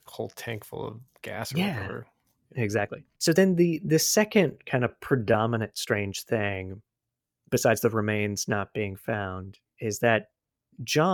whole tank full of gas or yeah, whatever. Exactly. So then the the second kind of predominant strange thing, besides the remains not being found, is that